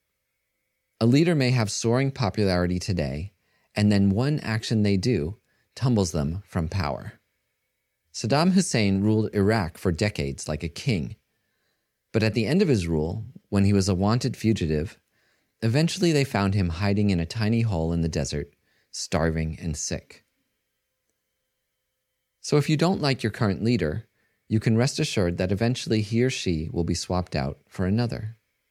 A leader may have soaring popularity today, and then one action they do tumbles them from power. Saddam Hussein ruled Iraq for decades like a king, but at the end of his rule, when he was a wanted fugitive, Eventually, they found him hiding in a tiny hole in the desert, starving and sick. So, if you don't like your current leader, you can rest assured that eventually he or she will be swapped out for another.